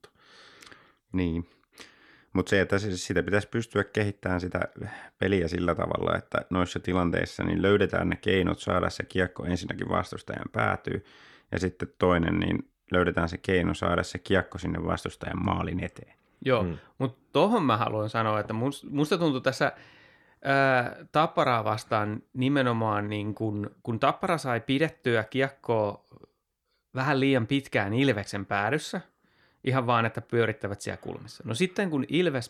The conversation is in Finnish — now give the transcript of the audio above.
Niin, mutta se, että sitä pitäisi pystyä kehittämään sitä peliä sillä tavalla, että noissa tilanteissa niin löydetään ne keinot saada se kiekko ensinnäkin vastustajan päätyy ja sitten toinen, niin löydetään se keino saada se kiekko sinne vastustajan maalin eteen. Joo, mm. mutta tuohon mä haluan sanoa, että musta tuntuu tässä, Tapparaa vastaan nimenomaan, niin kun, kun Tappara sai pidettyä kiekkoa vähän liian pitkään Ilveksen päädyssä, ihan vaan, että pyörittävät siellä kulmissa. No sitten, kun Ilves